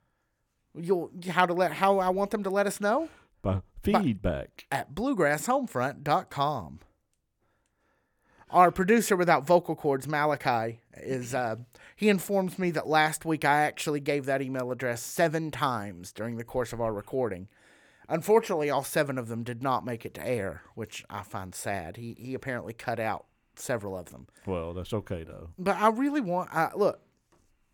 you how to let how I want them to let us know by feedback by at bluegrasshomefront our producer without vocal cords malachi is uh, he informs me that last week i actually gave that email address seven times during the course of our recording unfortunately all seven of them did not make it to air which i find sad he, he apparently cut out several of them well that's okay though but i really want I, look